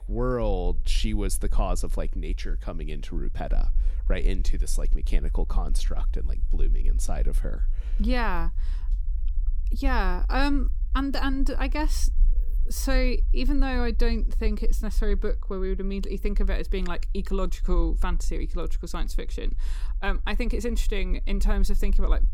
world she was the cause of like nature coming into rupetta right into this like mechanical construct and like blooming inside of her yeah yeah um and and i guess so even though i don't think it's necessarily a book where we would immediately think of it as being like ecological fantasy or ecological science fiction um, i think it's interesting in terms of thinking about like